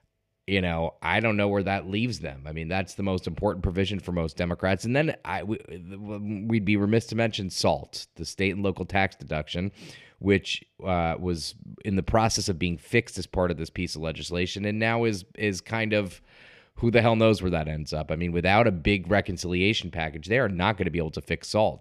You know, I don't know where that leaves them. I mean, that's the most important provision for most Democrats. And then I, we'd be remiss to mention Salt, the state and local tax deduction, which uh, was in the process of being fixed as part of this piece of legislation, and now is is kind of who the hell knows where that ends up. I mean, without a big reconciliation package, they are not going to be able to fix